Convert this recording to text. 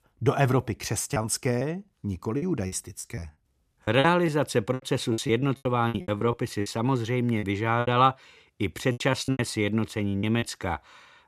do Evropy křesťanské, nikoli judaistické. Realizace procesu sjednocování Evropy si samozřejmě vyžádala i předčasné sjednocení Německa,